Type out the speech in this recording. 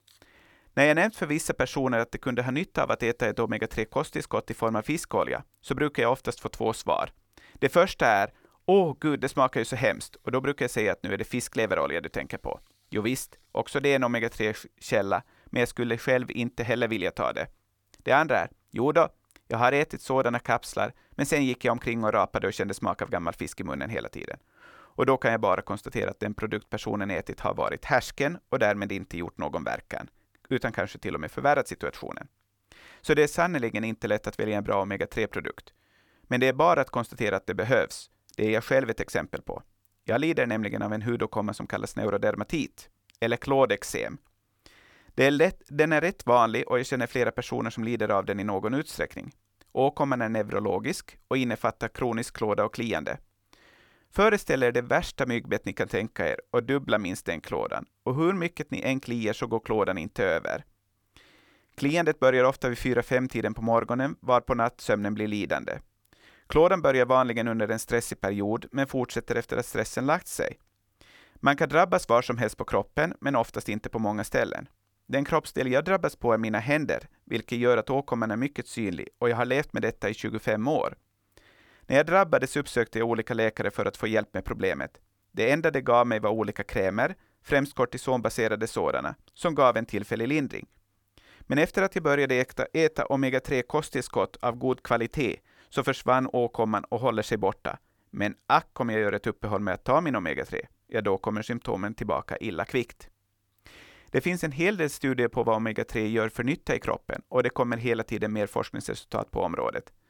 När jag nämnt för vissa personer att det kunde ha nytta av att äta ett omega-3 kosttillskott i form av fiskolja, så brukar jag oftast få två svar. Det första är ”Åh, gud, det smakar ju så hemskt” och då brukar jag säga att nu är det fiskleverolja du tänker på. Jo visst, också det är en omega-3-källa, men jag skulle själv inte heller vilja ta det. Det andra är då, jag har ätit sådana kapslar, men sen gick jag omkring och rapade och kände smak av gammal fisk i munnen hela tiden.” och då kan jag bara konstatera att den produkt personen ätit har varit härsken och därmed inte gjort någon verkan, utan kanske till och med förvärrat situationen. Så det är sannerligen inte lätt att välja en bra omega-3-produkt. Men det är bara att konstatera att det behövs, det är jag själv ett exempel på. Jag lider nämligen av en hudåkomma som kallas neurodermatit, eller klodexem. Den är rätt vanlig och jag känner flera personer som lider av den i någon utsträckning. Åkomman är neurologisk och innefattar kronisk klåda och kliande. Föreställ er det värsta myggbett ni kan tänka er och dubbla minst den klådan. Och hur mycket ni än kliar så går klådan inte över. Kliendet börjar ofta vid 4-5-tiden på morgonen, varpå natt sömnen blir lidande. Klådan börjar vanligen under en stressig period, men fortsätter efter att stressen lagt sig. Man kan drabbas var som helst på kroppen, men oftast inte på många ställen. Den kroppsdel jag drabbas på är mina händer, vilket gör att åkomman är mycket synlig och jag har levt med detta i 25 år. När jag drabbades uppsökte jag olika läkare för att få hjälp med problemet. Det enda det gav mig var olika krämer, främst kortisonbaserade sådana, som gav en tillfällig lindring. Men efter att jag började äta, äta omega-3 kosttillskott av god kvalitet så försvann åkomman och håller sig borta. Men ack om jag gör ett uppehåll med att ta min omega-3, ja då kommer symptomen tillbaka illa kvickt. Det finns en hel del studier på vad omega-3 gör för nytta i kroppen och det kommer hela tiden mer forskningsresultat på området.